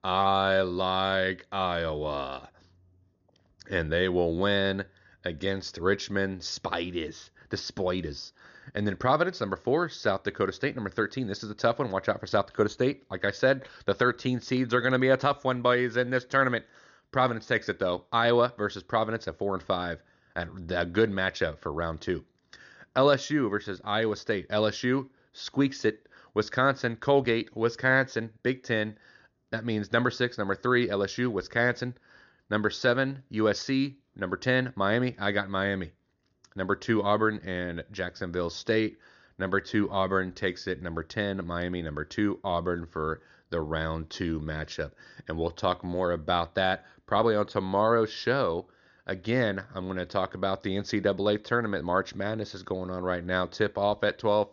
I like Iowa. And they will win. Against Richmond Spiders, the Spiders, and then Providence number four, South Dakota State number thirteen. This is a tough one. Watch out for South Dakota State. Like I said, the thirteen seeds are going to be a tough one, boys, in this tournament. Providence takes it though. Iowa versus Providence at four and five, and a good matchup for round two. LSU versus Iowa State. LSU squeaks it. Wisconsin, Colgate, Wisconsin, Big Ten. That means number six, number three, LSU, Wisconsin, number seven, USC. Number 10, Miami. I got Miami. Number 2, Auburn and Jacksonville State. Number 2, Auburn takes it. Number 10, Miami. Number 2, Auburn for the round two matchup. And we'll talk more about that probably on tomorrow's show. Again, I'm going to talk about the NCAA tournament. March Madness is going on right now. Tip off at